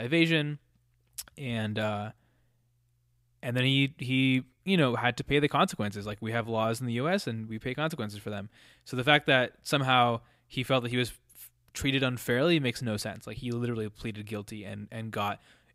evasion and uh and then he, he you know had to pay the consequences. Like we have laws in the U.S. and we pay consequences for them. So the fact that somehow he felt that he was f- treated unfairly makes no sense. Like he literally pleaded guilty and, and got